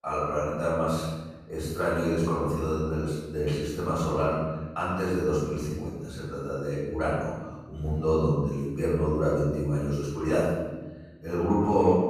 al planeta más extraño y desconocido del, del, del sistema solar antes de 2050. Se trata de Urano, un mundo donde el invierno dura 21 años de oscuridad. El grupo